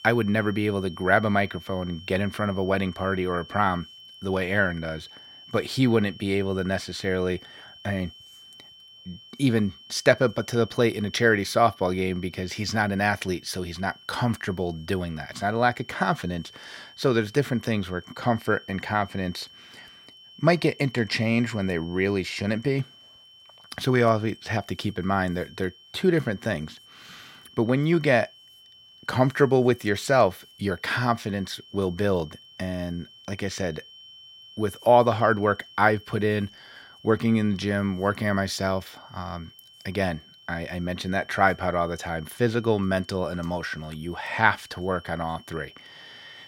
I would never be able to grab a microphone and get in front of a wedding party or a prom the way Aaron does, but he wouldn't be able to necessarily. I mean, even step up to the plate in a charity softball game because he's not an athlete, so he's not comfortable doing that. It's not a lack of confidence. So, there's different things where comfort and confidence might get interchanged when they really shouldn't be. So, we always have to keep in mind that they're two different things. But when you get comfortable with yourself, your confidence will build. And, like I said, with all the hard work I've put in, working in the gym working on myself um, again i, I mentioned that tripod all the time physical mental and emotional you have to work on all three